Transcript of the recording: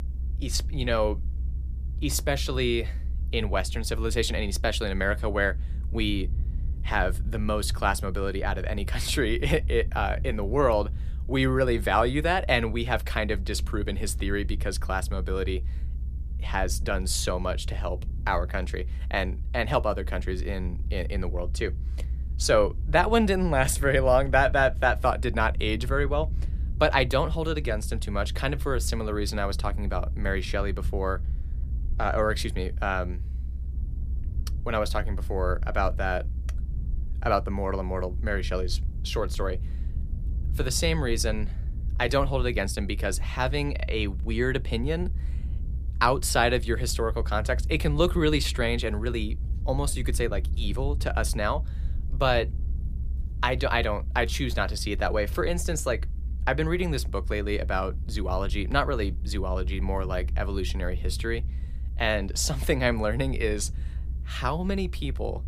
you know, especially. In Western civilization, and especially in America, where we have the most class mobility out of any country in the world, we really value that, and we have kind of disproven his theory because class mobility has done so much to help our country and and help other countries in in the world too. So that one didn't last very long. That that that thought did not age very well, but I don't hold it against him too much. Kind of for a similar reason, I was talking about Mary Shelley before. Uh, or excuse me, um, when I was talking before about that, about the mortal immortal Mary Shelley's short story. For the same reason, I don't hold it against him because having a weird opinion outside of your historical context, it can look really strange and really almost you could say like evil to us now. But I, do, I don't, I choose not to see it that way. For instance, like I've been reading this book lately about zoology, not really zoology, more like evolutionary history. And something I'm learning is how many people